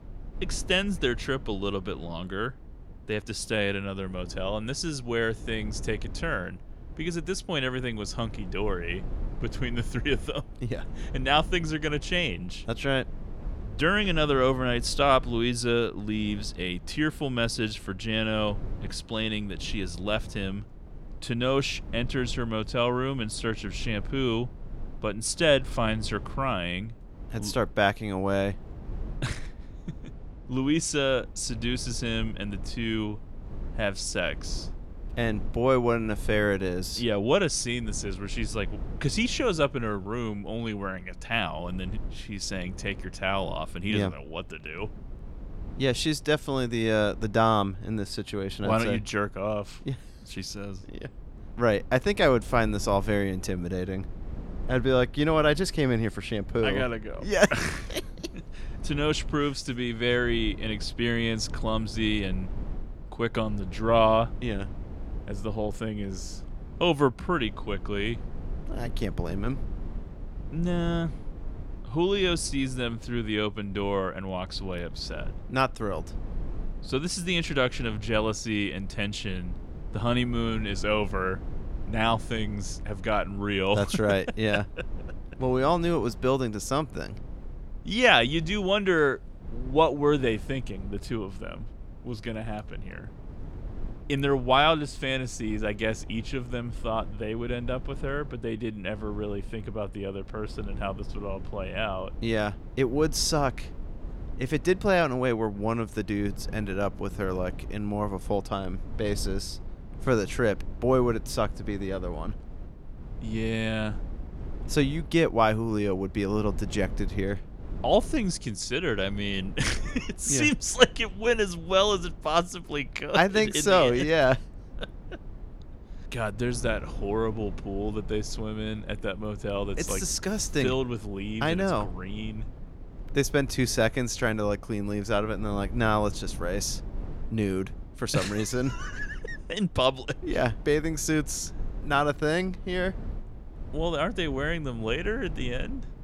extends their trip a little bit longer. They have to stay at another motel. And this is where things take a turn, because at this point, everything was hunky dory between the three of them. Yeah. And now things are going to change. That's right during another overnight stop louisa leaves a tearful message for jano explaining that she has left him tanoche enters her motel room in search of shampoo but instead finds her crying and start backing away louisa seduces him and the two have sex and boy, what an affair it is! Yeah, what a scene this is, where she's like, because he shows up in her room only wearing a towel, and then she's saying, "Take your towel off," and he doesn't yeah. know what to do. Yeah, she's definitely the uh, the dom in this situation. Why I'd don't say. you jerk off? Yeah. she says. yeah. Right, I think I would find this all very intimidating. I'd be like, you know what? I just came in here for shampoo. I gotta go. Yeah. Tanosh proves to be very inexperienced, clumsy, and quick on the draw. Yeah. As the whole thing is over pretty quickly, I can't blame him. nah, Julio sees them through the open door and walks away upset, not thrilled. so this is the introduction of jealousy and tension. The honeymoon is over. now things have gotten real. that's right, yeah, well, we all knew it was building to something. yeah, you do wonder what were they thinking the two of them was gonna happen here. In their wildest fantasies, I guess each of them thought they would end up with her, but they didn't ever really think about the other person and how this would all play out. Yeah, it would suck. If it did play out in a way where one of the dudes ended up with her, like in more of a full time basis for the trip, boy, would it suck to be the other one. Yeah. So you get why Julio would be a little dejected here. All things considered, I mean, it yeah. seems like it went as well as it possibly could. I think so. Yeah. God, there's that horrible pool that they swim in at that motel. That's it's like disgusting, filled with leaves. I and know. It's green. They spend two seconds trying to like clean leaves out of it, and they're like, "Nah, let's just race nude for some reason in public." Yeah, bathing suits, not a thing here. Well, aren't they wearing them later at the end?